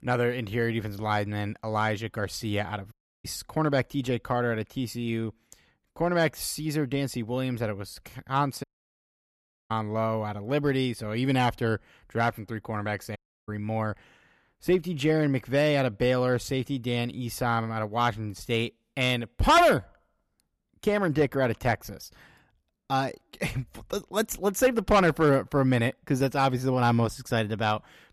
Another interior defense lineman, Elijah Garcia out of Rice. Cornerback TJ Carter out of TCU. Cornerback Caesar Dancy Williams out of Wisconsin. Duran Lowe out of Liberty. So even after drafting three cornerbacks, they three more. Safety Jaron McVeigh out of Baylor. Safety Dan Isam out of Washington State. And putter Cameron Dicker out of Texas. Uh, let's let's save the punter for for a minute because that's obviously the one I'm most excited about.